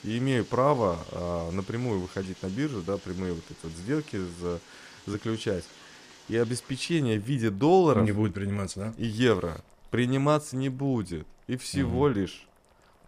и имею право а, напрямую выходить на биржу, да, прямые вот эти вот сделки за, заключать и обеспечение в виде долларов не будет да? и евро приниматься не будет и всего угу. лишь